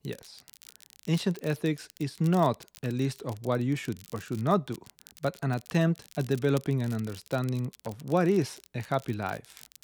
Yes, ancient ethics is not a list of what you should or should not do. But an attempt at developing an understanding of what is a happy life.